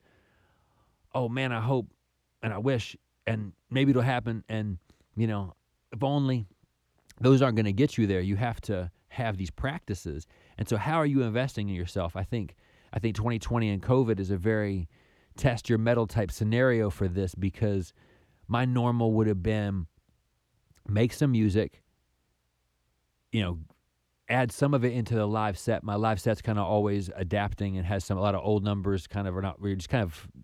oh man i hope and i wish and maybe it'll happen and you know, if only those aren't going to get you there, you have to have these practices. And so, how are you investing in yourself? I think I think twenty twenty and COVID is a very test your metal type scenario for this because my normal would have been make some music, you know, add some of it into the live set. My live set's kind of always adapting and has some a lot of old numbers, kind of or not. We're just kind of.